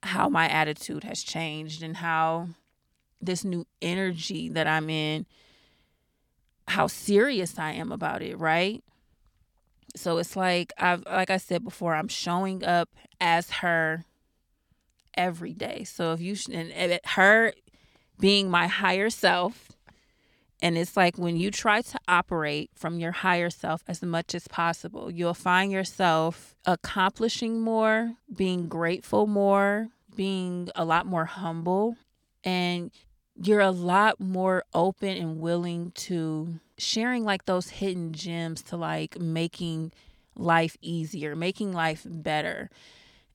how my attitude has changed and how this new energy that I'm in, how serious I am about it, right? So it's like I've like I said before I'm showing up as her every day. So if you sh- and her being my higher self and it's like when you try to operate from your higher self as much as possible, you'll find yourself accomplishing more, being grateful more, being a lot more humble and you're a lot more open and willing to sharing like those hidden gems to like making life easier, making life better,